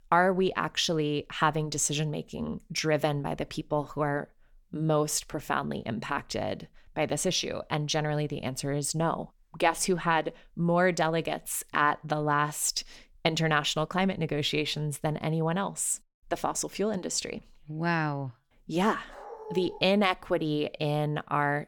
are we actually having decision making driven by the people who are? Most profoundly impacted by this issue? And generally, the answer is no. Guess who had more delegates at the last international climate negotiations than anyone else? The fossil fuel industry. Wow. Yeah. The inequity in our